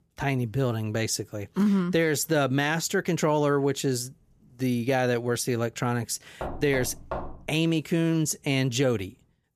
tiny building, basically. Mm-hmm. There's the master controller, which is the guy that works the electronics. There's Amy Coons and Jody,